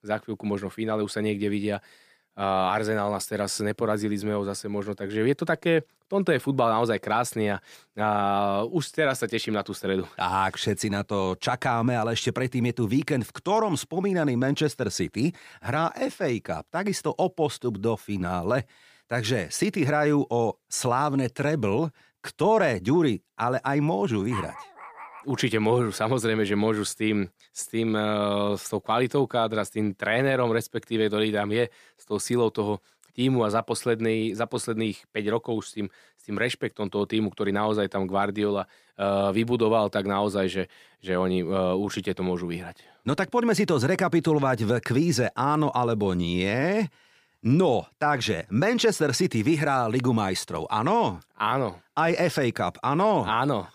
za chvíľku možno finále už sa niekde vidia, a Arsenal nás teraz neporazili sme ho zase možno, takže je to také, tomto je futbal naozaj krásny a, a, už teraz sa teším na tú stredu. Tak, všetci na to čakáme, ale ešte predtým je tu víkend, v ktorom spomínaný Manchester City hrá FA Cup, takisto o postup do finále. Takže City hrajú o slávne treble, ktoré Ďuri ale aj môžu vyhrať. Určite môžu, samozrejme, že môžu s tým, s tou kvalitou kádra, s tým trénerom respektíve, ktorý tam je, s tou silou toho tímu a za posledných 5 rokov s tým rešpektom toho týmu, ktorý naozaj tam Guardiola vybudoval, tak naozaj, že oni určite to môžu vyhrať. No tak poďme si to zrekapitulovať v kvíze Áno alebo Nie. No, takže Manchester City vyhrá Ligu Majstrov, áno? Áno. Aj FA Cup, áno? Áno.